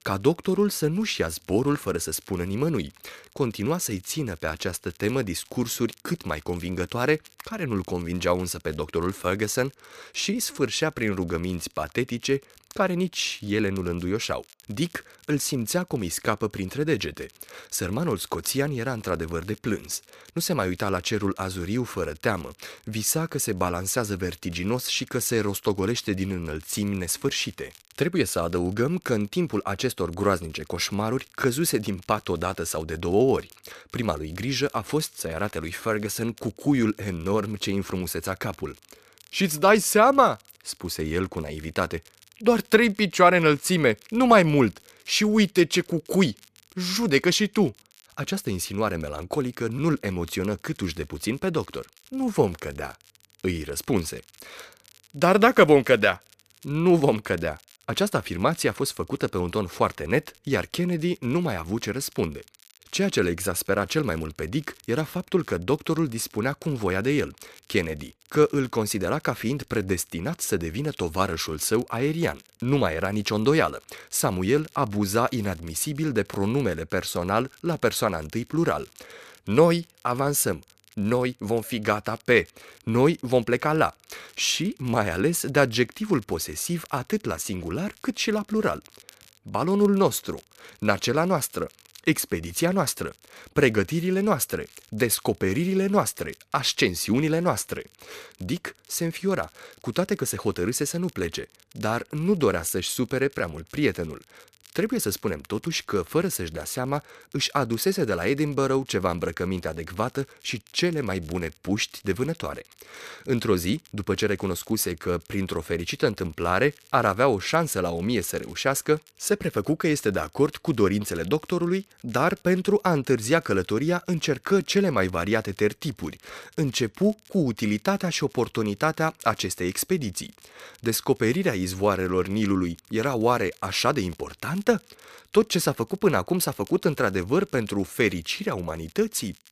ca doctorul să nu-și ia zborul fără să spună nimănui. Continua să-i țină pe această temă discursuri cât mai convingătoare, care nu-l convingeau însă pe doctorul Ferguson, și îi sfârșea prin rugăminți patetice, care nici ele nu-l înduioșau. Dick îl simțea cum îi scapă printre degete. Sărmanul scoțian era într-adevăr de plâns. Nu se mai uita la cerul azuriu fără teamă. Visa că se balansează vertiginos și că se rostogolește din înălțimi nesfârșite. Trebuie să adăugăm că în timpul acestor groaznice coșmaruri căzuse din pat odată sau de două ori. Prima lui grijă a fost să-i arate lui Ferguson cu cuiul enorm ce-i capul. Și-ți dai seama!" spuse el cu naivitate. Doar trei picioare înălțime, nu mai mult! Și uite ce cucui! Judecă și tu!" Această insinuare melancolică nu-l emoționă câtuși de puțin pe doctor. Nu vom cădea!" îi răspunse. Dar dacă vom cădea?" Nu vom cădea!" Această afirmație a fost făcută pe un ton foarte net, iar Kennedy nu mai avut ce răspunde. Ceea ce le exaspera cel mai mult pe Dick era faptul că doctorul dispunea cum voia de el, Kennedy, că îl considera ca fiind predestinat să devină tovarășul său aerian. Nu mai era nicio îndoială. Samuel abuza inadmisibil de pronumele personal la persoana întâi plural. Noi avansăm, noi vom fi gata pe, noi vom pleca la, și mai ales de adjectivul posesiv atât la singular cât și la plural. Balonul nostru, nacela noastră. Expediția noastră, pregătirile noastre, descoperirile noastre, ascensiunile noastre. Dick se înfiora, cu toate că se hotărâse să nu plece, dar nu dorea să-și supere prea mult prietenul. Trebuie să spunem totuși că, fără să-și dea seama, își adusese de la Edinburgh ceva îmbrăcăminte adecvată și cele mai bune puști de vânătoare. Într-o zi, după ce recunoscuse că, printr-o fericită întâmplare, ar avea o șansă la o mie să reușească, se prefăcu că este de acord cu dorințele doctorului, dar pentru a întârzia călătoria încercă cele mai variate tertipuri. Începu cu utilitatea și oportunitatea acestei expediții. Descoperirea izvoarelor Nilului era oare așa de important? Tot ce s-a făcut până acum s-a făcut într-adevăr pentru fericirea umanității?